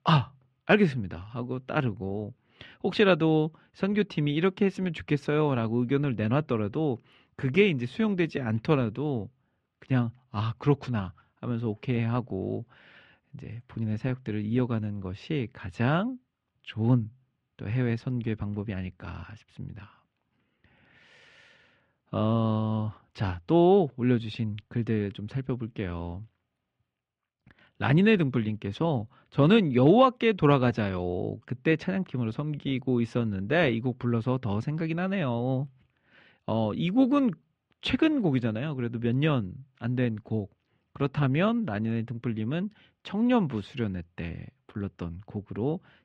아 알겠습니다 하고 따르고 혹시라도 선교팀이 이렇게 했으면 좋겠어요 라고 의견을 내놨더라도 그게 이제 수용되지 않더라도 그냥 아 그렇구나 하면서 오케이 하고 이제 본인의 사역들을 이어가는 것이 가장 좋은 또 해외 선교의 방법이 아닐까 싶습니다. 어, 자, 또 올려 주신 글들 좀 살펴볼게요. 라니네 등불님께서 저는 여우와께 돌아가자요. 그때 찬양팀으로 섬기고 있었는데 이곡 불러서 더 생각이 나네요. 어, 이 곡은 최근 곡이잖아요. 그래도 몇년안된 곡. 그렇다면 라니네 등불님은 청년부 수련회 때 불렀던 곡으로